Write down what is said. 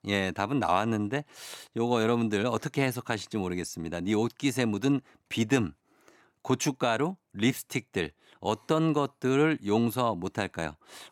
예, 답은 나왔는데 요거 여러분들 어떻게 해석하실지 모르겠습니다. 니네 옷깃에 묻은 비듬. 고춧가루 립스틱들 어떤 것들을 용서 못할까요?